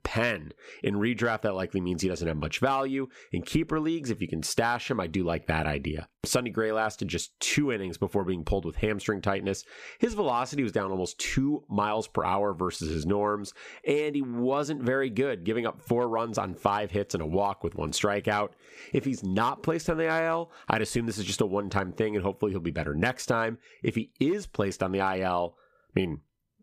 pen in redraft that likely means he doesn't have much value in keeper leagues if you can stash him i do like that idea Sonny Gray lasted just two innings before being pulled with hamstring tightness. His velocity was down almost two miles per hour versus his norms, and he wasn't very good, giving up four runs on five hits and a walk with one strikeout. If he's not placed on the IL, I'd assume this is just a one time thing, and hopefully he'll be better next time. If he is placed on the IL, I mean,